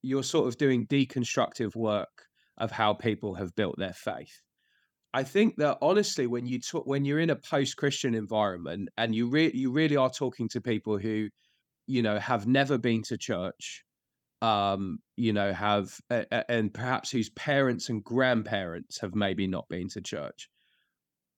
you're sort of doing deconstructive work of how people have built their faith. I think that honestly when you talk, when you're in a post-Christian environment and you re- you really are talking to people who you know have never been to church um, you know have uh, and perhaps whose parents and grandparents have maybe not been to church